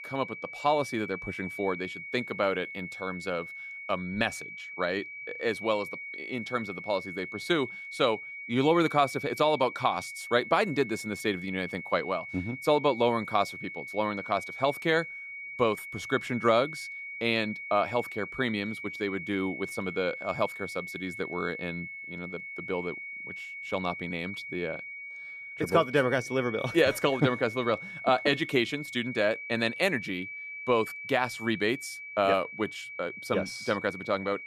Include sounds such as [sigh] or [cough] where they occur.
come up with the policy that they're pushing forward, they should think about it in terms of a message, right? As well as the in terms of the policies they pursue. So you lower the cost of it's all about costs, right? Biden did this in the State of the Union, I think, quite well. Mm-hmm. It's all about lowering costs for people, it's lowering the cost of healthcare, both prescription drugs. And uh, healthcare premiums, which they would do with some of the uh, healthcare subsidies that were in you know, the, the bill, that which shall not be named. The uh, triple- It's called the Democrats Deliver Bill. [laughs] yeah, it's called the Democrats Deliver Bill. Uh, education, student debt, and then energy, both gas rebates, uh, yeah. which uh, some yes. Democrats have been talking about,